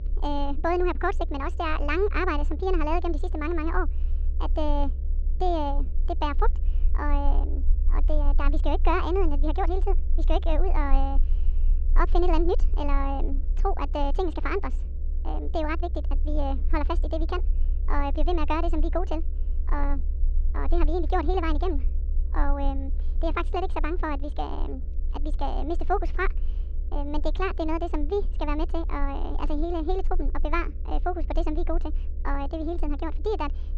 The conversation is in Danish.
øh, både nu her på kort sigt, men også det er lange arbejde, som pigerne har lavet gennem de sidste mange, mange år, at øh, det, øh, det bærer frugt. Og, øh, og det, der, vi skal jo ikke gøre andet, end at vi har gjort hele tiden. Vi skal jo ikke ud og øh, opfinde et eller andet nyt, eller øh, tro, at øh, tingene skal forandres. Øh, det er jo ret vigtigt, at vi øh, holder fast i det, vi kan, og øh, bliver ved med at gøre det, som vi er gode til. Og, og det har vi egentlig gjort hele vejen igennem. Og øh, det er jeg faktisk slet ikke så bange for, at vi skal, øh, at vi skal miste fokus fra. Men det er klart, det er noget af det, som vi skal være med til og øh, altså hele hele truppen og bevare øh, fokus på det, som vi er gode til, og øh, det vi hele tiden har gjort, fordi at der